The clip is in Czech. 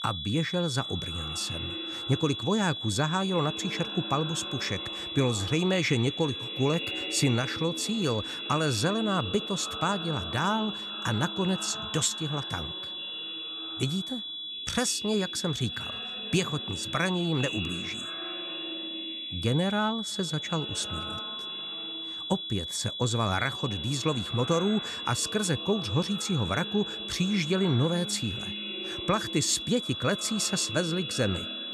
a běžel za obrněncem. Několik vojáků zahájilo na příšerku palbu z pušek. Bylo zřejmé, že několik kulek si našlo cíl, ale zelená bytost pádila dál a nakonec dostihla tank. Vidíte? Přesně jak jsem říkal, pěchotní zbraně jim neublíží. Generál se začal usmívat. Opět se ozval rachot dýzlových motorů a skrze kouř hořícího vraku přijížděly nové cíle. Plachty z pěti klecí se svezly k zemi.